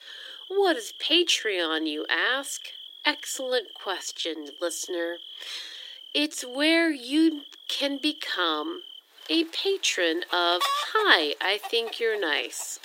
What is Patreon, you ask? Excellent question, listener. It's where you can become a patron of Hi, I Think You're Nice,